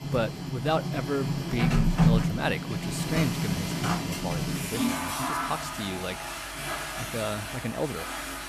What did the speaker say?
but without ever being melodramatic, which is strange given that he comes from a Bollywood tradition. Like he just talks to you like like a like an elder.